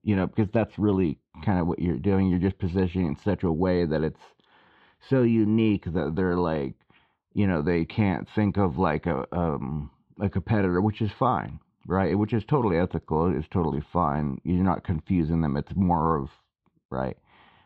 you know, because that's really kind of what you're doing. You're just positioning it in such a way that it's so unique that they're like, you know, they can't think of like a, um, a competitor, which is fine, right? Which is totally ethical. It's totally fine. You're not confusing them. It's more of, right?